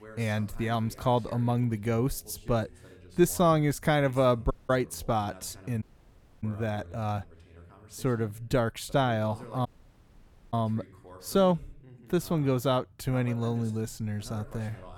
And the album's called Among the Ghosts. But this song is kind of a bright spot in that uh, sort of dark style. Um, so this one goes out to any lonely listeners out there.